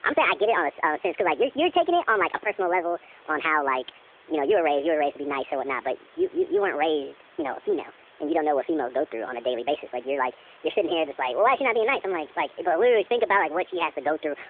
I'm saying I get it on a on a sense because like you're you're taking it on like a personal level on how like. You know, you were raised you were raised to be nice or whatnot, but you, you, you weren't raised, you know, a female and you don't know what females go through on a daily basis. Like you're like you're sitting here just like, well, why is she not being nice? I'm like, like, but literally think about like what she has to go through